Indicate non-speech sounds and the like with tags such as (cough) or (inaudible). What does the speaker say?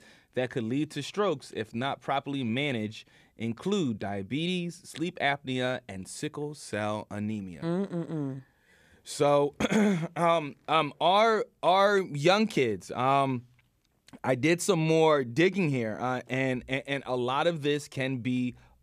that could lead to strokes if not properly managed, include diabetes, sleep apnea, and sickle cell anemia. Mm-mm-mm. So, (clears throat) um, um, our our young kids. Um, I did some more digging here, uh, and, and and a lot of this can be